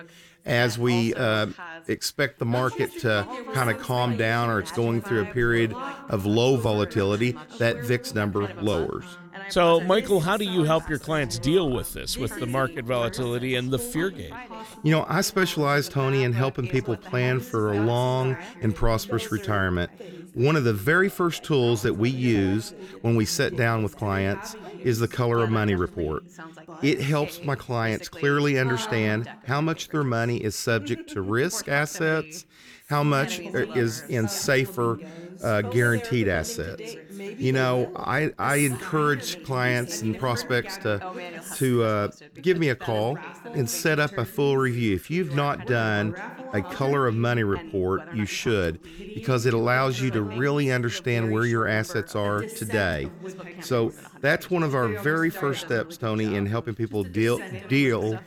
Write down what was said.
as we uh, expect the market to kind of calm down or it's going through a period of low volatility that vix number lowers. so michael how do you help your clients deal with this with the market volatility and the fear gate. you know i specialize tony in helping people plan for a long and prosperous retirement. One of the very first tools that we use when we sit down with clients is the color of money report. It helps my clients clearly understand how much their money is subject to risk assets, how much is in safer, uh, guaranteed assets. You know, I, I encourage clients and prospects to to uh, give me a call and set up a full review. If you've not done a color of money report, you should because it allows you to really understand where your assets are today so that's one of our very first steps tony in helping people deal deal